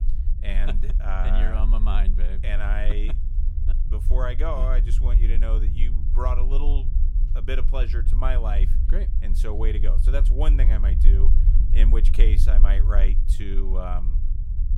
and, uh, and you're on my mind babe and i before i go i just want you to know that you brought a little a bit of pleasure to my life. Great. And so way to go. So that's one thing I might do, in which case I might write to